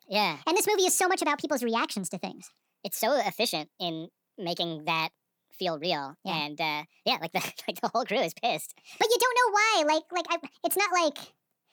yeah, and this movie is so much about people's reactions to things. It's so efficient in making that feel real yeah. and uh. Yeah, like the like the whole crew is pissed, but you don't know why. Like, like I, it's not like